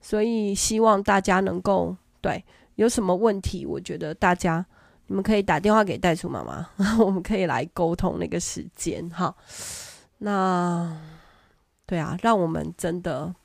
所以希望大家能够对有什么问题，我觉得大家你们可以打电话给袋鼠妈妈，我们可以来沟通那个时间哈。那对啊，让我们真的